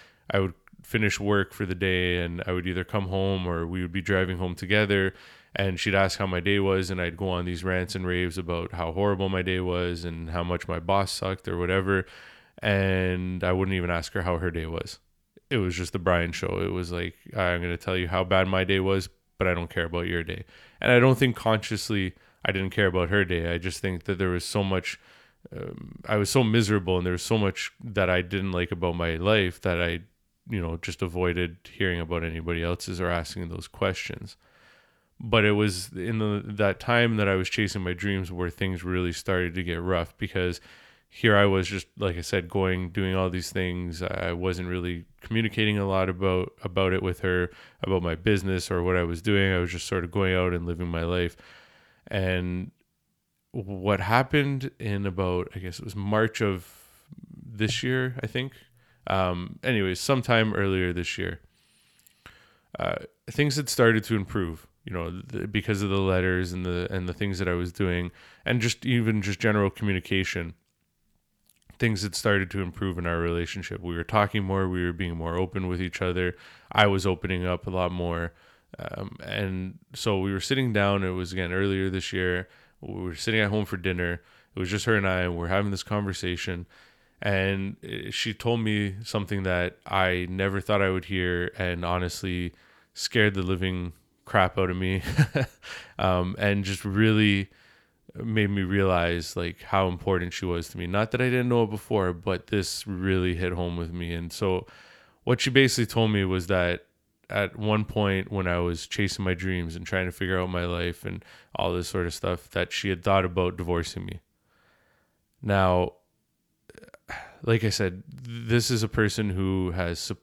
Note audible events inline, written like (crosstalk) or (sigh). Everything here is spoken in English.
I would finish work for the day and I would either come home or we would be driving home together and she'd ask how my day was and I'd go on these rants and raves about how horrible my day was and how much my boss sucked or whatever and I wouldn't even ask her how her day was. It was just the Brian show. It was like, I'm going to tell you how bad my day was, but I don't care about your day. And I don't think consciously I didn't care about her day. I just think that there was so much, um, I was so miserable and there was so much that I didn't like about my life that I, you know, just avoided hearing about anybody else's or asking those questions. But it was in the, that time that I was chasing my dreams where things really started to get rough because here i was just like i said going doing all these things i wasn't really communicating a lot about about it with her about my business or what i was doing i was just sort of going out and living my life and what happened in about i guess it was march of this year i think um, anyways sometime earlier this year uh, things had started to improve you know the, because of the letters and the, and the things that i was doing and just even just general communication Things had started to improve in our relationship. We were talking more. We were being more open with each other. I was opening up a lot more, um, and so we were sitting down. It was again earlier this year. We were sitting at home for dinner. It was just her and I. And we're having this conversation, and she told me something that I never thought I would hear, and honestly, scared the living crap out of me, (laughs) um, and just really. Made me realize like how important she was to me. Not that I didn't know it before, but this really hit home with me. And so, what she basically told me was that at one point when I was chasing my dreams and trying to figure out my life and all this sort of stuff, that she had thought about divorcing me. Now, like I said, this is a person who has